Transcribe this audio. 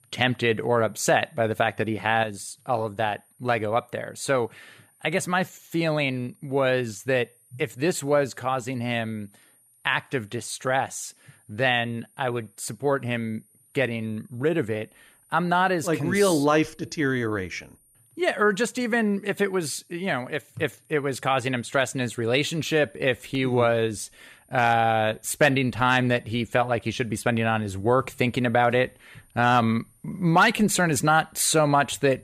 tempted or upset by the fact that he has all of that lego up there. So, I guess my feeling was that if this was causing him active distress, then I would support him getting rid of it. I'm not as like cons- real life deterioration. Yeah, or just even if it was, you know, if if it was causing him stress in his relationship, if he mm-hmm. was uh, spending time that he felt like he should be spending on his work thinking about it. Um, my concern is not so much that